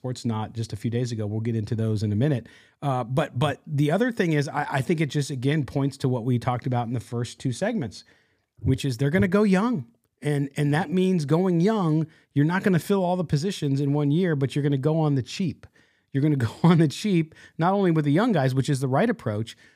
Knot just a few days ago. We'll get into those in a minute. Uh, but but the other thing is, I, I think it just again points to what we talked about in the first two segments, which is they're going to go young, and and that means going young. You're not going to fill all the positions in one year, but you're going to go on the cheap. You're going to go on the cheap not only with the young guys, which is the right approach,